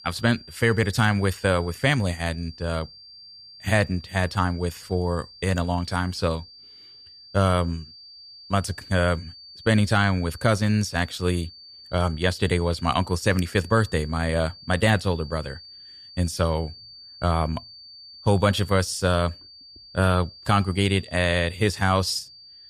i've spent a fair bit of time with uh with family i hadn't uh, hadn't had time with for in a long time so um lots of um uh, spending time with cousins actually um yesterday was my uncle's seventy fifth birthday, my uh my dad's older brother. And so um whole bunch of us uh uh congregated at his house,